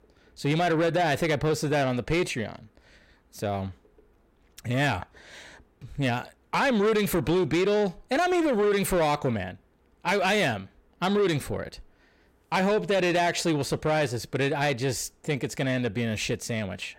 So you might have read that. I think I posted that on the Patreon. So, yeah, yeah. I'm rooting for Blue Beetle, and I'm even rooting for Aquaman. I, I am. I'm rooting for it. I hope that it actually will surprise us, but it, I just think it's going to end up being a shit sandwich.